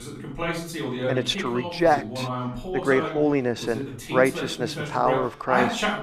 And it's to reject the great holiness and righteousness and power of Christ